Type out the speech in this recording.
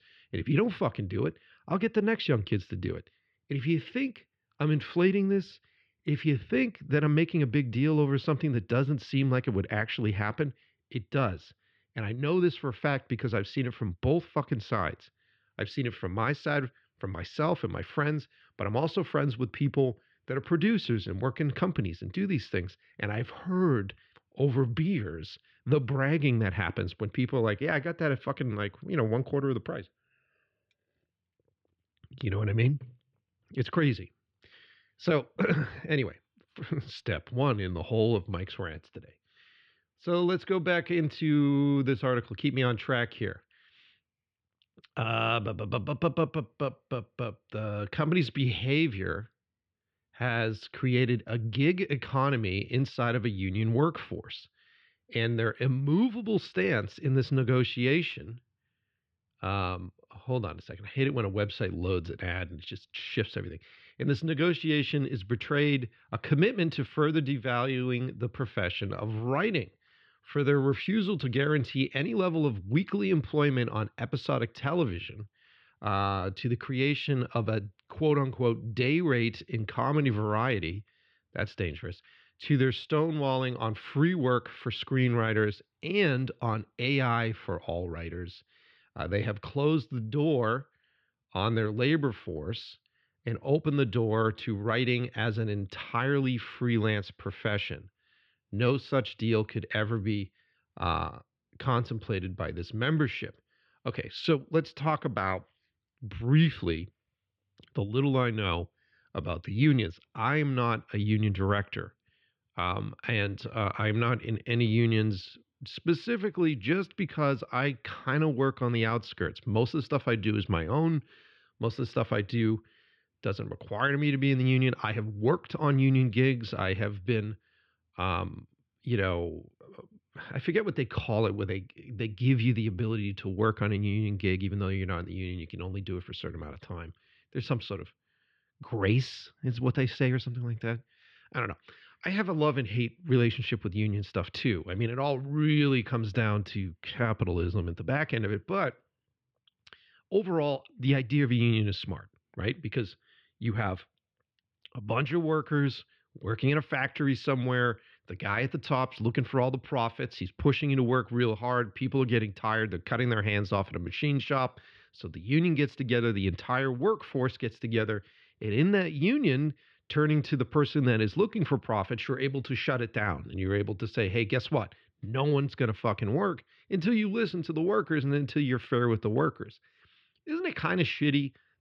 And if you don't fucking do it, I'll get the next young kids to do it. And if you think I'm inflating this, if you think that I'm making a big deal over something that doesn't seem like it would actually happen, it does. And I know this for a fact because I've seen it from both fucking sides. I've seen it from my side, from myself and my friends, but I'm also friends with people that are producers and work in companies and do these things. And I've heard over beers the bragging that happens when people are like, yeah, I got that at fucking like, you know, one quarter of the price. You know what I mean? It's crazy. So, anyway, step one in the whole of Mike's rants today. So, let's go back into this article. Keep me on track here. The company's behavior has created a gig economy inside of a union workforce, and their immovable stance in this negotiation. Um, hold on a second. I hate it when a website loads an ad and it just shifts everything. And this negotiation is betrayed a commitment to further devaluing the profession of writing for their refusal to guarantee any level of weekly employment on episodic television, uh, to the creation of a quote unquote day rate in comedy variety. That's dangerous. To their stonewalling on free work for screenwriters and on AI for all writers. Uh, they have closed the door on their labor force and opened the door to writing as an entirely freelance profession. No such deal could ever be uh, contemplated by this membership. Okay, so let's talk about briefly the little I know about the unions. I am not a union director, um, and uh, I'm not in any unions specifically just because i kind of work on the outskirts most of the stuff i do is my own most of the stuff i do doesn't require me to be in the union i have worked on union gigs i have been um, you know i forget what they call it where they they give you the ability to work on a union gig even though you're not in the union you can only do it for a certain amount of time there's some sort of grace is what they say or something like that I don't know. I have a love and hate relationship with union stuff too. I mean, it all really comes down to capitalism at the back end of it. But overall, the idea of a union is smart, right? Because you have a bunch of workers working in a factory somewhere. The guy at the top's looking for all the profits. He's pushing you to work real hard. People are getting tired. They're cutting their hands off at a machine shop. So the union gets together. The entire workforce gets together, and in that union. Turning to the person that is looking for profits, you're able to shut it down and you're able to say, Hey, guess what? No one's going to fucking work until you listen to the workers and then, until you're fair with the workers. Isn't it kind of shitty